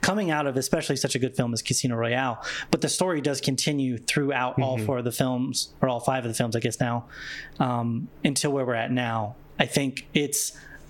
coming out of, especially such a good film as Casino Royale. But the story does continue throughout mm-hmm. all four of the films, or all five of the films, I guess now, um, until where we're at now. I think it's